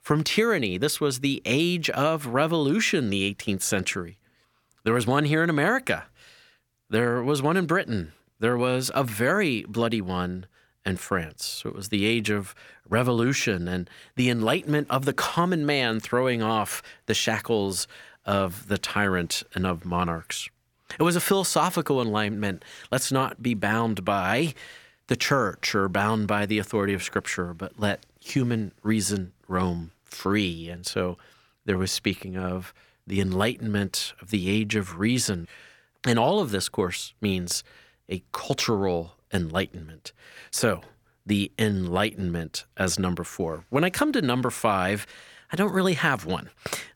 from tyranny this was the age of revolution the 18th century there was one here in america there was one in britain there was a very bloody one in france so it was the age of revolution and the enlightenment of the common man throwing off the shackles of the tyrant and of monarchs it was a philosophical enlightenment. Let's not be bound by the church or bound by the authority of scripture, but let human reason roam free. And so there was speaking of the enlightenment of the age of reason. And all of this course means a cultural enlightenment. So, the enlightenment as number 4. When I come to number 5, I don't really have one.